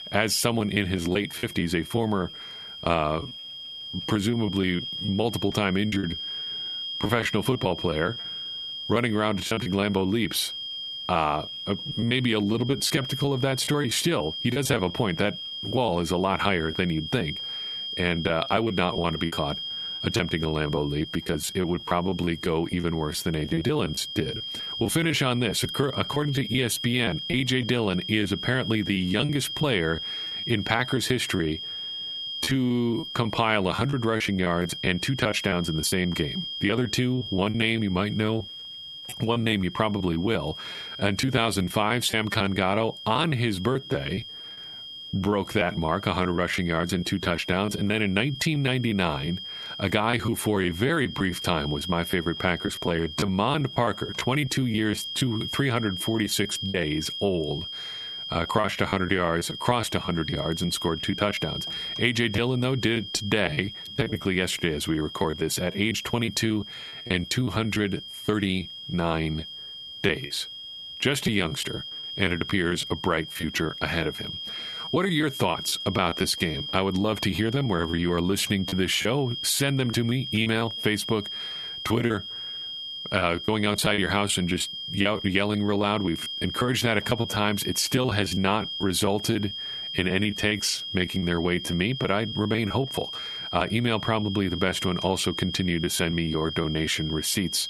as someone in his late 50s, a former. Uh, Presumably, multiple-time injured professional football player running around attempting Lambo leaps. Uh, maybe a little bit skeptical of that story. Still, he does have a point. That wall is a lot higher than you'd think, and uh, I would not want to be caught attempting a Lambo leap because it would probably go even worse than AJ Dillon's did. We'll finish on this. According to ESPN, AJ Dillon is apparently the youngest player in Packers history to compile 100 rushing yards and two touchdowns in the same game the other two one name you might know one name you probably will in 2005 sam congato on his birthday broke that mark 100 rushing yards and two touchdowns and then in 1999 a guy who for a very brief time was my favorite packers player demond parker 22 years two, 346 days old uh, crossed 100 yards, crossed 100 yards, and scored two touchdowns. AJ Dillon, though, did it today, technically yesterday as we record this, at age 22 and 239 days. Just a youngster, and it appears a bright future ahead of him. What are your thoughts about this game? I would love to hear them wherever you are listening to this show. Send them to me, email, Facebook, Twitter, uh, going outside your house and just. Ye- yelling real loud we've encouraged that a couple times it still has not resulted in any takes making their way to me but i remain hopeful uh email probably the best one also continue to send me your donation receipts